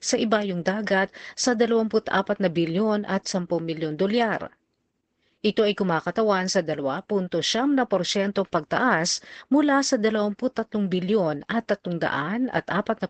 sa iba'yong dagat sa 24 bilyon at 10 milyon dolyar. Ito ay kumakatawan sa 2.7% pagtaas mula sa 23 bilyon at 300 at